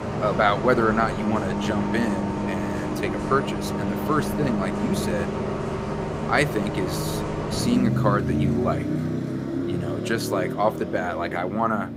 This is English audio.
about whether or not you want to jump in and take a purchase. And the first thing, like you said, I think is seeing a card that you like, you know, just like off the bat like I want to